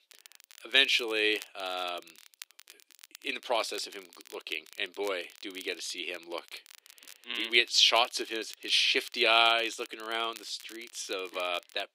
eventually, um, in the process of him looking, and boy, do we get to see him look. Mm. We get shots of his his shifty eyes looking around the streets of uh, that